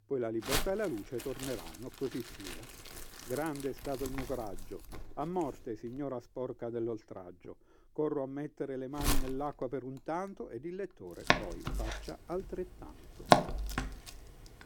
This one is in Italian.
Poi la libertà e la luce torneranno, così sia. Grande è stato il mio coraggio, a morte, signora sporca dell'oltraggio, corro a mettere le mani nell'acqua per un tanto ed il lettore poi faccia altrettanto.